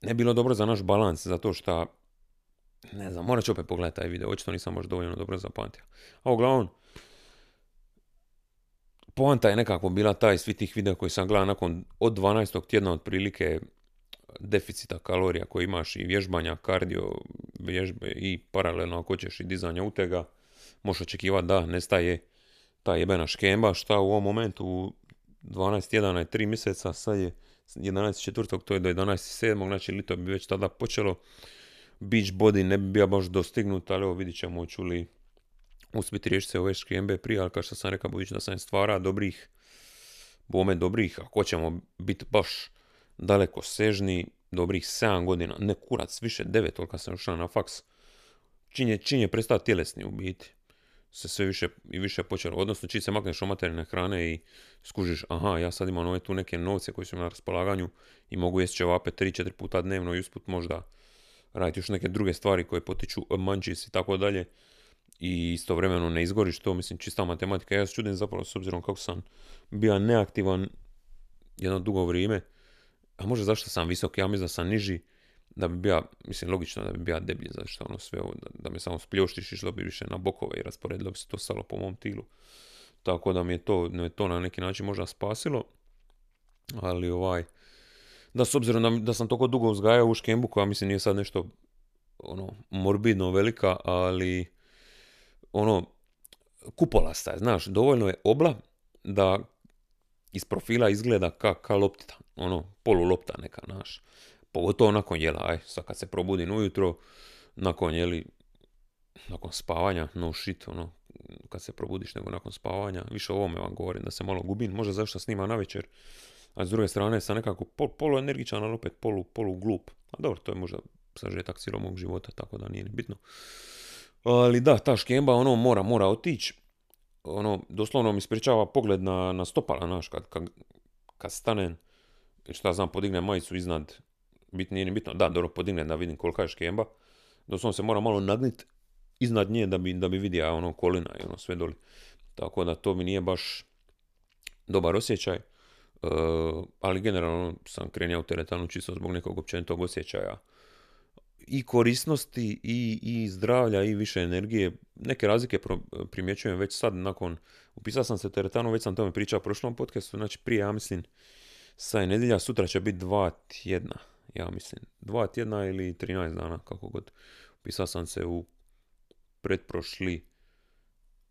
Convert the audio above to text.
ne bilo dobro za naš balans, zato što, ne znam, morat ću opet pogledati taj video, očito nisam možda dovoljno dobro zapamtio. A uglavnom, poanta je nekako bila taj svi tih videa koji sam gledao nakon od 12. tjedna otprilike deficita kalorija koji imaš i vježbanja, kardio, vježbe i paralelno ako ćeš i dizanja utega, možeš očekivati da nestaje ta jebena škemba, šta u ovom momentu, 12 tjedana i 3 mjeseca, sad je 11.4. to je do 11.7. Znači Lito bi već tada počelo. Beach body ne bi bio baš dostignut, ali evo vidit ćemo ću li uspiti riješiti se ove MB prije, ali kao što sam rekao, budući da sam stvara dobrih, bome dobrih, ako ćemo biti baš daleko sežni, dobrih 7 godina, ne kurac, više 9, toliko sam ušao na faks, činje, činje prestati tjelesni u biti se sve više i više počelo. Odnosno, čiji se makneš o hrane i skužiš, aha, ja sad imam ove ovaj tu neke novce koji su na raspolaganju i mogu jesti ovape 3-4 puta dnevno i usput možda raditi još neke druge stvari koje potiču manđis i tako dalje i istovremeno ne izgoriš to, mislim, čista matematika. Ja sam čudim zapravo s obzirom kako sam bio neaktivan jedno dugo vrijeme. A može zašto sam visok? Ja mislim da sam niži da bi ja mislim logično da bi ja deblji, zato ono sve ovo, da, da me samo spljoštiš i bi više na bokove i rasporedilo bi se to stalo po mom tilu. Tako da mi je to, mi je to na neki način možda spasilo, ali ovaj, da s obzirom da, mi, da sam toliko dugo uzgajao u škembu, koja mislim nije sad nešto ono, morbidno velika, ali ono, kupola staje, znaš, dovoljno je obla da iz profila izgleda ka, ka loptita, ono, polu lopta neka, znaš pogotovo nakon jela, aj, sad kad se probudim ujutro, nakon jeli, nakon spavanja, no shit, ono, kad se probudiš nego nakon spavanja, više o ovome vam govorim, da se malo gubim, možda zašto snima navečer, a s druge strane sam nekako pol, poluenergičan, ali opet poluglup, polu a dobro, to je možda sažetak cijelom mog života, tako da nije bitno. Ali da, ta škemba, ono, mora, mora otić, ono, doslovno mi ispričava pogled na, na stopala, naš, kad, kad, kad stanem, šta znam, podigne majicu iznad, bit nije ni bitno. Da, dobro, podigne da vidim kolika je škemba. Doslovno se mora malo nagnit iznad nje da bi, da bi vidio ono kolina i ono sve doli. Tako da to mi nije baš dobar osjećaj. Uh, ali generalno sam krenuo u teretanu čisto zbog nekog općenitog osjećaja. I korisnosti, i, i zdravlja, i više energije. Neke razlike primjećujem već sad nakon... Upisao sam se teretanu, već sam tome pričao u prošlom podcastu. Znači prije, ja mislim... Saj, nedelja, sutra će biti dva tjedna ja mislim, dva tjedna ili 13 dana, kako god. Pisao sam se u pretprošli,